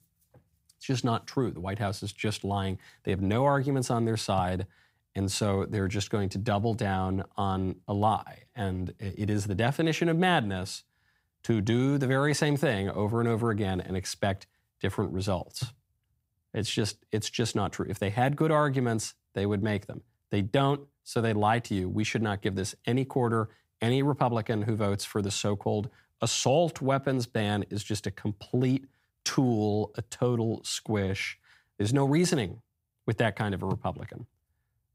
it's just not true. the white house is just lying. they have no arguments on their side. and so they're just going to double down on a lie. and it is the definition of madness to do the very same thing over and over again and expect different results. It's just it's just not true. If they had good arguments, they would make them. They don't, so they lie to you. We should not give this any quarter. Any Republican who votes for the so-called assault weapons ban is just a complete tool, a total squish. There's no reasoning with that kind of a Republican